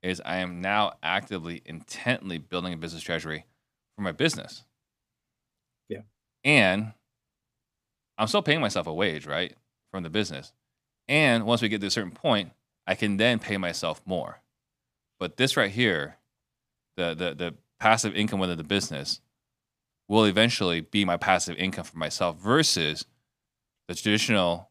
is I am now actively, intently building a business treasury for my business. Yeah. And I'm still paying myself a wage, right? From the business. And once we get to a certain point, I can then pay myself more. But this right here, the the the passive income within the business. Will eventually be my passive income for myself versus the traditional